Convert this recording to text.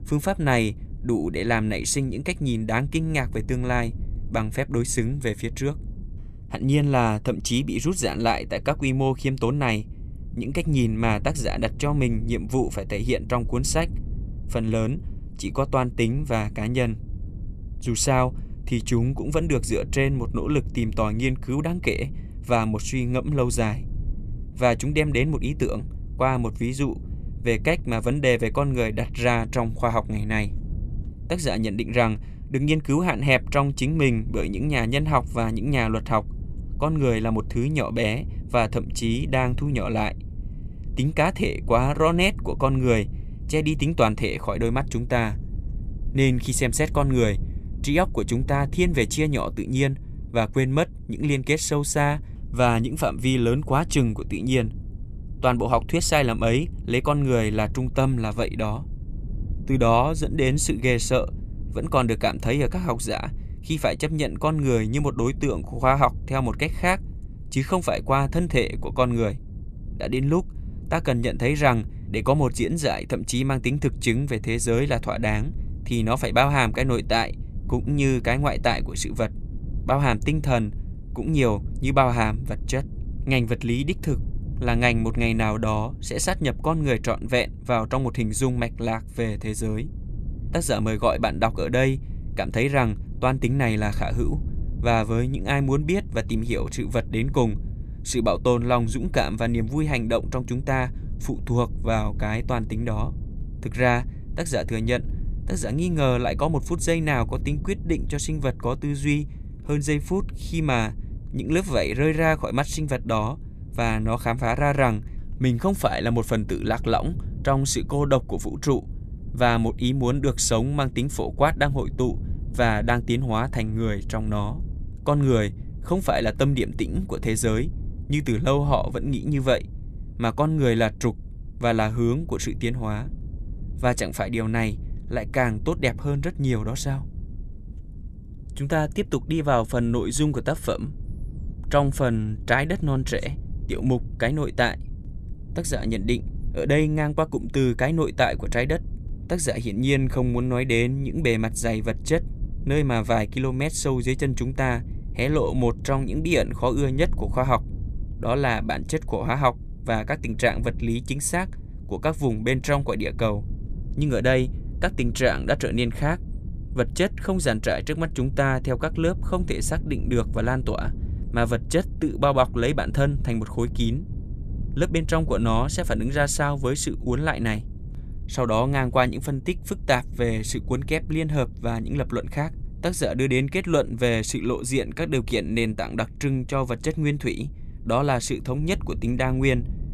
phương pháp này đủ để làm nảy sinh những cách nhìn đáng kinh ngạc về tương lai bằng phép đối xứng về phía trước hẳn nhiên là thậm chí bị rút dạn lại tại các quy mô khiêm tốn này những cách nhìn mà tác giả đặt cho mình nhiệm vụ phải thể hiện trong cuốn sách. Phần lớn chỉ có toan tính và cá nhân. Dù sao, thì chúng cũng vẫn được dựa trên một nỗ lực tìm tòi nghiên cứu đáng kể và một suy ngẫm lâu dài. Và chúng đem đến một ý tưởng qua một ví dụ về cách mà vấn đề về con người đặt ra trong khoa học ngày nay. Tác giả nhận định rằng đừng nghiên cứu hạn hẹp trong chính mình bởi những nhà nhân học và những nhà luật học con người là một thứ nhỏ bé và thậm chí đang thu nhỏ lại. Tính cá thể quá rõ nét của con người che đi tính toàn thể khỏi đôi mắt chúng ta. Nên khi xem xét con người, trí óc của chúng ta thiên về chia nhỏ tự nhiên và quên mất những liên kết sâu xa và những phạm vi lớn quá chừng của tự nhiên. Toàn bộ học thuyết sai lầm ấy lấy con người là trung tâm là vậy đó. Từ đó dẫn đến sự ghê sợ, vẫn còn được cảm thấy ở các học giả khi phải chấp nhận con người như một đối tượng của khoa học theo một cách khác, chứ không phải qua thân thể của con người. Đã đến lúc, ta cần nhận thấy rằng để có một diễn giải thậm chí mang tính thực chứng về thế giới là thỏa đáng, thì nó phải bao hàm cái nội tại cũng như cái ngoại tại của sự vật, bao hàm tinh thần cũng nhiều như bao hàm vật chất. Ngành vật lý đích thực là ngành một ngày nào đó sẽ sát nhập con người trọn vẹn vào trong một hình dung mạch lạc về thế giới. Tác giả mời gọi bạn đọc ở đây cảm thấy rằng toàn tính này là khả hữu và với những ai muốn biết và tìm hiểu sự vật đến cùng, sự bảo tồn lòng dũng cảm và niềm vui hành động trong chúng ta phụ thuộc vào cái toàn tính đó. thực ra tác giả thừa nhận tác giả nghi ngờ lại có một phút giây nào có tính quyết định cho sinh vật có tư duy hơn giây phút khi mà những lớp vẩy rơi ra khỏi mắt sinh vật đó và nó khám phá ra rằng mình không phải là một phần tự lạc lõng trong sự cô độc của vũ trụ và một ý muốn được sống mang tính phổ quát đang hội tụ và đang tiến hóa thành người trong nó. Con người không phải là tâm điểm tĩnh của thế giới, như từ lâu họ vẫn nghĩ như vậy, mà con người là trục và là hướng của sự tiến hóa. Và chẳng phải điều này lại càng tốt đẹp hơn rất nhiều đó sao? Chúng ta tiếp tục đi vào phần nội dung của tác phẩm. Trong phần Trái đất non trẻ, tiểu mục Cái nội tại, tác giả nhận định, ở đây ngang qua cụm từ cái nội tại của trái đất, tác giả hiển nhiên không muốn nói đến những bề mặt dày vật chất nơi mà vài km sâu dưới chân chúng ta hé lộ một trong những điện khó ưa nhất của khoa học, đó là bản chất của hóa học và các tình trạng vật lý chính xác của các vùng bên trong quả địa cầu. Nhưng ở đây, các tình trạng đã trở nên khác. Vật chất không giàn trải trước mắt chúng ta theo các lớp không thể xác định được và lan tỏa, mà vật chất tự bao bọc lấy bản thân thành một khối kín. Lớp bên trong của nó sẽ phản ứng ra sao với sự uốn lại này? sau đó ngang qua những phân tích phức tạp về sự cuốn kép liên hợp và những lập luận khác tác giả đưa đến kết luận về sự lộ diện các điều kiện nền tảng đặc trưng cho vật chất nguyên thủy đó là sự thống nhất của tính đa nguyên